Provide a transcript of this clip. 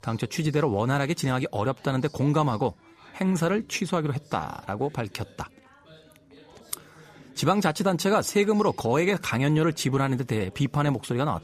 취지대로 원활하게 진행하기 어렵다는데 공감하고 행사를 취소하기로 했다라고 밝혔다. 지방 자치 단체가 세금으로 거액의 강연료를 지불하는 데 대해 비판의 목소리가